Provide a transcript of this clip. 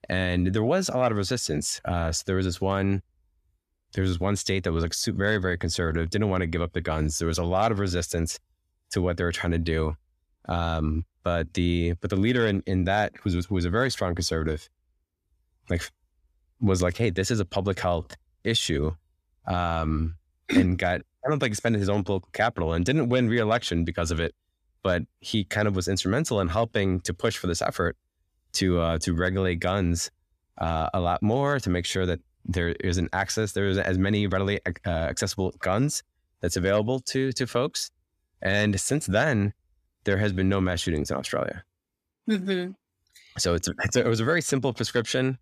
and there was a lot of resistance uh, so there was this one there was one state that was like very, very conservative. Didn't want to give up the guns. There was a lot of resistance to what they were trying to do. Um, but the but the leader in, in that who was a very strong conservative, like, was like, "Hey, this is a public health issue," Um, and got. I don't think kind of he like, spent his own political capital and didn't win re-election because of it. But he kind of was instrumental in helping to push for this effort to uh to regulate guns uh, a lot more to make sure that there is an access there is as many readily uh, accessible guns that's available to to folks and since then there has been no mass shootings in australia mm-hmm. so it's, a, it's a, it was a very simple prescription